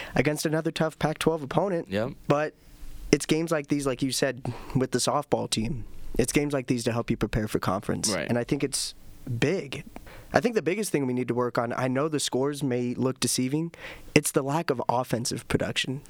against another tough Pac 12 opponent. Yep. But it's games like these, like you said, with the softball team. It's games like these to help you prepare for conference. Right. And I think it's big. I think the biggest thing we need to work on, I know the scores may look deceiving. It's the lack of offensive production.